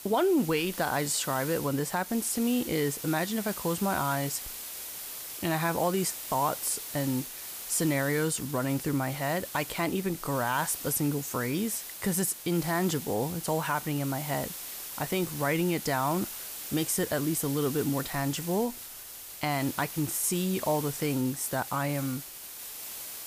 one way that I describe it when this happens to me is imagine if I close my eyes and I have all these thoughts and scenarios running through my head. I can't even grasp a single phrase because it's intangible, it's all happening in my head. I think writing it down makes it at least a little bit more tangible. And I can see all the things that I am